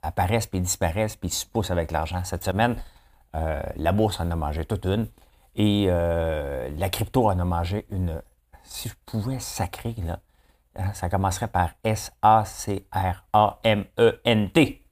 apparaissent puis disparaissent puis se poussent avec l'argent. Cette semaine, euh, la bourse en a mangé toute une. Et euh, la crypto en a mangé une. Si je pouvais sacrer, hein, ça commencerait par S-A-C-R-A-M-E-N-T.